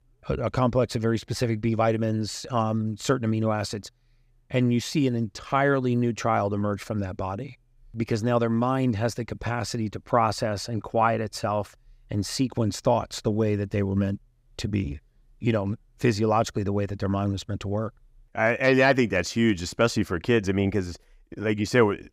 a complex of very specific B vitamins, um, certain amino acids, and you see an entirely new child emerge from that body because now their mind has the capacity to process and quiet itself and sequence thoughts the way that they were meant. To be, you know, physiologically the way that their mind was meant to work. I I think that's huge, especially for kids. I mean, because like you said,